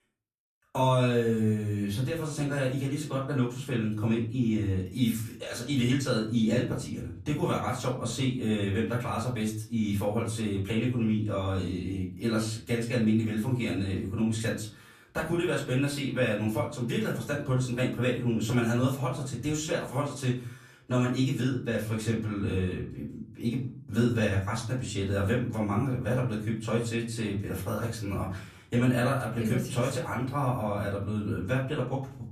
Og øh, så derfor så tænker jeg, I kan lige så godt lade luksusfælden komme ind i øh, i altså i det hele taget i alle partierne. Det kunne være ret sjovt at se øh, hvem der klarer sig bedst i forhold til planøkonomi og øh, ellers ganske almindelig velfungerende økonomisk sans der kunne det være spændende at se, hvad nogle folk, som virkelig har forstand på det, sådan rent privatøkonomisk, som man havde noget at forholde sig til. Det er jo svært at forholde sig til, når man ikke ved, hvad for eksempel, øh, ikke ved, hvad resten af budgettet er, hvem, hvor mange, hvad der er der blevet købt tøj til, til Peter Frederiksen, og jamen, er der er blevet er købt præcis. tøj til andre, og er der blevet, hvad bliver der brugt på